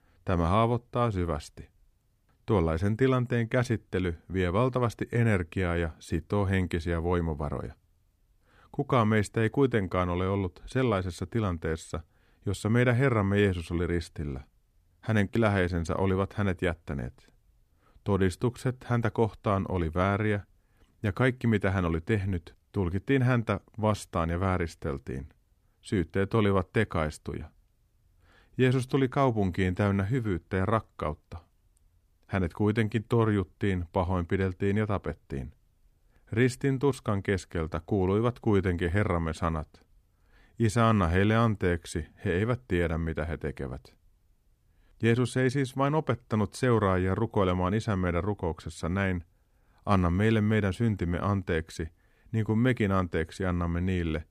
Tämä haavoittaa syvästi. Tuollaisen tilanteen käsittely vie valtavasti energiaa ja sitoo henkisiä voimavaroja. Kukaan meistä ei kuitenkaan ole ollut sellaisessa tilanteessa, jossa meidän Herramme Jeesus oli ristillä. Hänen läheisensä olivat hänet jättäneet. Todistukset häntä kohtaan oli vääriä ja kaikki mitä hän oli tehnyt, tulkittiin häntä vastaan ja vääristeltiin. Syytteet olivat tekaistuja. Jeesus tuli kaupunkiin täynnä hyvyyttä ja rakkautta. Hänet kuitenkin torjuttiin, pahoinpideltiin ja tapettiin. Ristin tuskan keskeltä kuuluivat kuitenkin Herramme sanat. Isä anna heille anteeksi, he eivät tiedä mitä he tekevät. Jeesus ei siis vain opettanut seuraajia rukoilemaan isän meidän rukouksessa näin, Anna meille meidän syntimme anteeksi, niin kuin mekin anteeksi annamme niille,